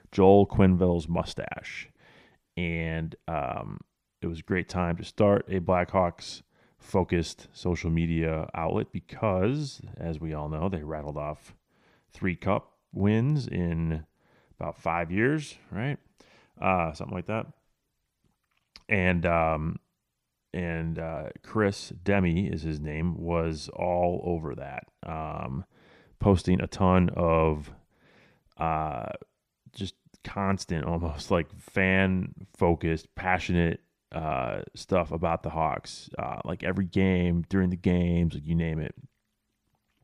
joel quinville's mustache and um it was a great time to start a blackhawks focused social media outlet because as we all know they rattled off three cup wins in about five years right uh something like that and um And uh, Chris Demi is his name, was all over that, Um, posting a ton of uh, just constant, almost like fan focused, passionate uh, stuff about the Hawks, Uh, like every game, during the games, like you name it.